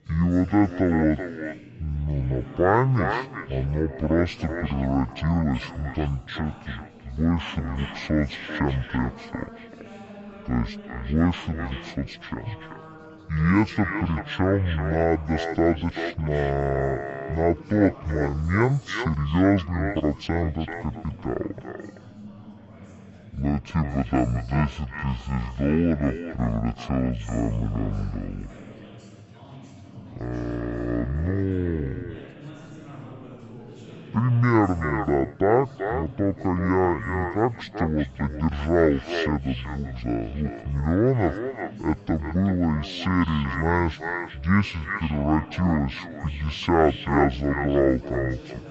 И вот это вот, ну, на память, оно просто превратилось, ну, там, что-то больше 200 с чем-то иксов. То есть больше 200 с чем-то. И это причем на достаточно, на тот момент, серьезный процент от капитала. Ну, типа там 10 тысяч долларов превратилось в 2 миллиона долларов. Э, ну, примерно, да, так, но только я не так, что вот додержал все до 2, да. 2 миллионов, это было из серии, знаешь, 10 превратилось в 50, я забрал там,